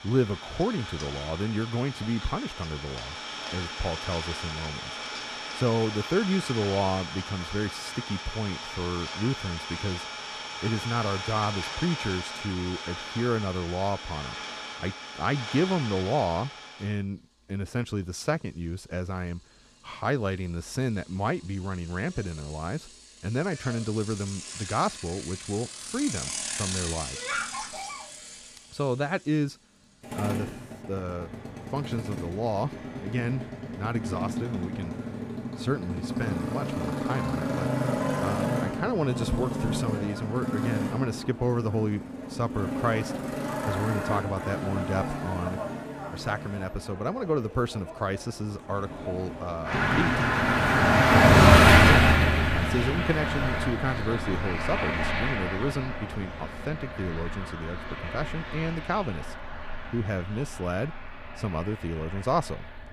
live according to the law, then you're going to be punished under the law, as Paul tells us in Romans. So the third use of the law becomes a very sticky point for Lutherans because it is not our job as preachers to adhere another law upon them. I, I give them the law in in essentially the second use as I am highlighting the sin that might be running rampant in their lives and then I turn and deliver them the gospel which will free them from their lives. So that is, uh, the, th- the functions of the law again not exhaustive and we can certainly spend much more time on it but uh, i kind of want to just work through some of these and we're again i'm going to skip over the holy supper of christ because we're going to talk about that more in depth on our sacrament episode but i want to go to the person of christ this is article uh, eight and we're going to read through it pretty quick uh, it says in connection to the controversy of the holy supper a disagreement had arisen between authentic theologians of the augsburg confession and the calvinists who have misled some other theologians also